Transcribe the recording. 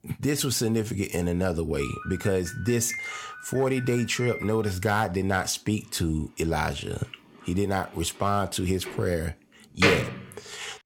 this was significant in another way because this forty day trip. Notice, God did not speak to Elijah; He did not respond to his prayer yet.